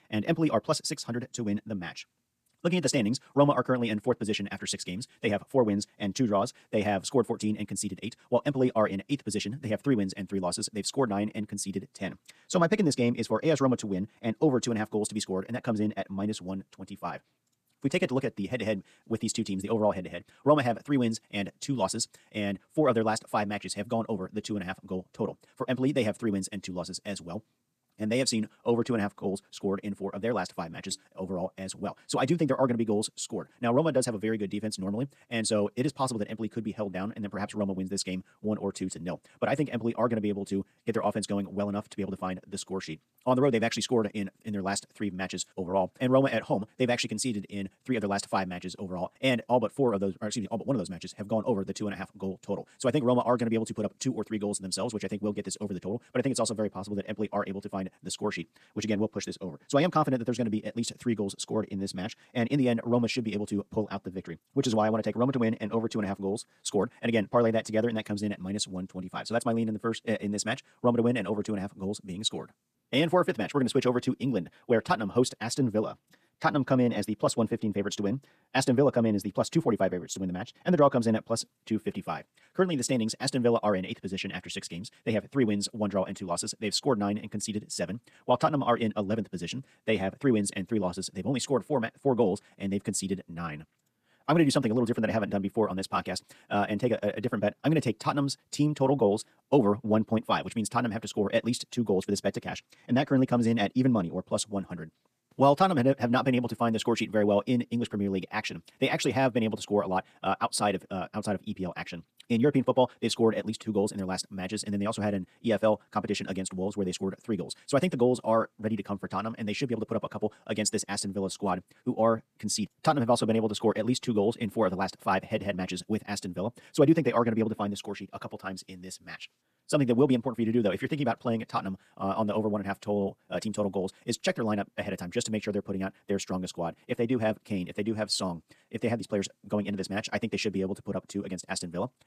and Empoli are plus 600 to win the match. Looking at the standings, Roma are currently in fourth position after six games. They have four wins and two draws. They have scored 14 and conceded eight, while Empoli are in eighth position. They have three wins and three losses. They've scored nine and conceded 10. So, my pick in this game is for AS Roma to win and over two and a half goals to be scored, and that comes in at minus 125. If we take a to look at the head to head with these two teams, the overall head to head, Roma have three wins and two losses, and four of their last five matches have gone over the two and a half goal total. For Empoli, they have three wins and two losses as well, and they have seen over two and a half goals scored in four of their last five matches overall as well. So I do think there are going to be goals scored. Now Roma does have a very good defense normally, and so it is possible that Empoli could be held down and then perhaps Roma wins this game 1 or 2 to nil. But I think Empoli are going to be able to get their offense going well enough to be able to find the score sheet. On the road they've actually scored in in their last 3 matches overall. And Roma at home, they've actually conceded in Three of their last five matches overall. And all but four of those, or excuse me, all but one of those matches have gone over the two and a half goal total. So I think Roma are going to be able to put up two or three goals themselves, which I think will get this over the total. But I think it's also very possible that Empoli are able to find the score sheet, which again will push this over. So I am confident that there's going to be at least three goals scored in this match. And in the end, Roma should be able to pull out the victory. Which is why I want to take Roma to win and over two and a half goals scored, and again parlay that together, and that comes in at minus 125. So that's my lean in the first uh, in this match, Roma to win and over two and a half goals being scored. And for our fifth match, we're going to switch over to England, where Tottenham host Aston Villa. Tottenham come in as the plus 115 favorites to win. Aston Villa come in as the plus 245 favorites to win the match, and the draw comes in at plus 255. Currently, in the standings, Aston Villa are in eighth position after six games. They have three wins, one draw, and two losses. They've scored nine and conceded seven. While Tottenham are in 11th position, they have three wins and three losses. They've only scored four, ma- four goals and they've conceded nine. I'm going to do something a little different that I haven't done before on this podcast uh, and take a, a different bet. I'm going to take Tottenham's team total goals. Over 1.5, which means Tottenham have to score at least two goals for this bet to cash, and that currently comes in at even money or plus 100. While Tottenham have not been able to find the score sheet very well in English Premier League action, they actually have been able to score a lot uh, outside of uh, outside of EPL action in european football they've scored at least two goals in their last matches and then they also had an efl competition against wolves where they scored three goals so i think the goals are ready to come for tottenham and they should be able to put up a couple against this aston villa squad who are conceded tottenham have also been able to score at least two goals in four of the last five head-to-head matches with aston villa so i do think they are going to be able to find the score sheet a couple times in this match something that will be important for you to do, though, if you're thinking about playing at tottenham uh, on the over one and a half total uh, team total goals, is check their lineup ahead of time just to make sure they're putting out their strongest squad. if they do have kane, if they do have song, if they have these players going into this match, i think they should be able to put up two against aston villa.